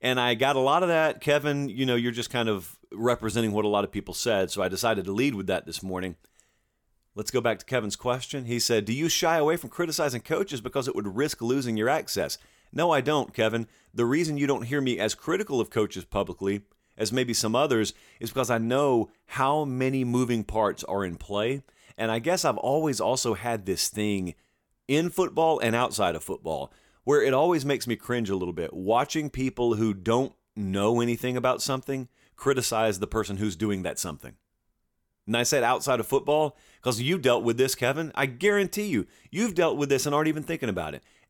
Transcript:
and i got a lot of that kevin you know you're just kind of representing what a lot of people said so i decided to lead with that this morning Let's go back to Kevin's question. He said, Do you shy away from criticizing coaches because it would risk losing your access? No, I don't, Kevin. The reason you don't hear me as critical of coaches publicly as maybe some others is because I know how many moving parts are in play. And I guess I've always also had this thing in football and outside of football where it always makes me cringe a little bit watching people who don't know anything about something criticize the person who's doing that something. And I said outside of football because you dealt with this, Kevin. I guarantee you, you've dealt with this and aren't even thinking about it.